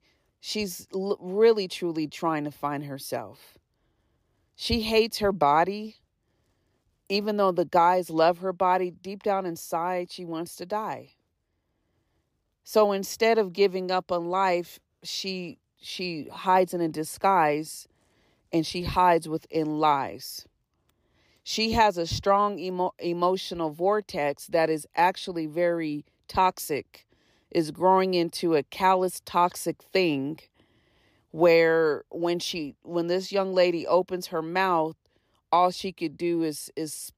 she's l- really truly trying to find herself she hates her body even though the guys love her body deep down inside she wants to die so instead of giving up on life she she hides in a disguise and she hides within lies. She has a strong emo- emotional vortex that is actually very toxic. Is growing into a callous, toxic thing. Where when she when this young lady opens her mouth, all she could do is is